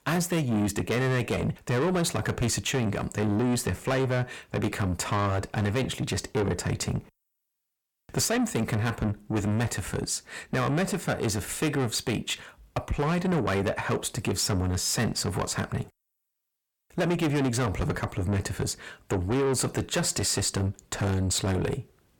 as they're used again and again, they're almost like a piece of chewing gum. They lose their flavor, they become tired, and eventually just irritating. The same thing can happen with metaphors. Now, a metaphor is a figure of speech applied in a way that helps to give someone a sense of what's happening. Let me give you an example of a couple of metaphors. The wheels of the justice system turn slowly.